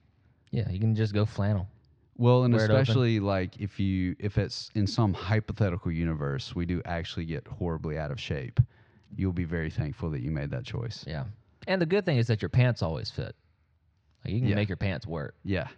Yeah, you can just go flannel well and Wear especially like if you if it's in some hypothetical universe we do actually get horribly out of shape you'll be very thankful that you made that choice yeah and the good thing is that your pants always fit like you can yeah. make your pants work yeah